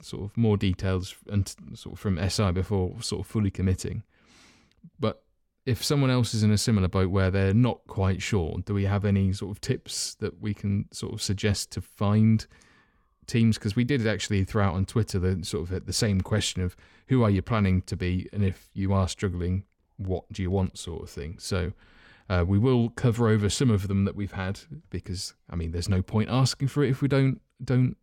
sort of more details and sort of from SI before sort of fully committing. But if someone else is in a similar boat where they're not quite sure, do we have any sort of tips that we can sort of suggest to find teams? Because we did actually throw out on Twitter the sort of the same question of who are you planning to be? And if you are struggling, what do you want sort of thing? So uh, we will cover over some of them that we've had because I mean, there's no point asking for it if we don't. Don't